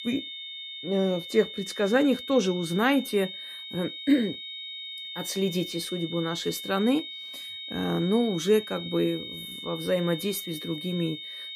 вы в тех предсказаниях тоже узнаете, отследите судьбу нашей страны но уже как бы во взаимодействии с другими